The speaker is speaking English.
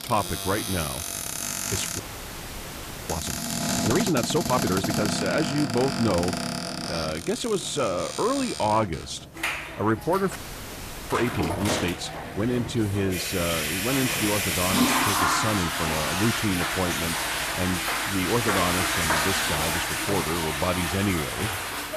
topic right now is flossing, and the reason that's so popular is because, as you both know, uh, I guess it was uh, early August. A reporter for AP in the states went into his uh, he went into the orthodontist to take his son in for a uh, routine appointment, and the orthodontist and this guy, this reporter, were buddies anyway,